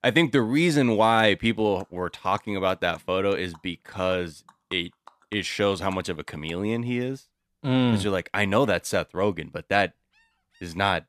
I think the reason why people were talking about that photo is because it it shows how much of a chameleon he is. Because mm. you're like, I know that's Seth Rogen, but that is not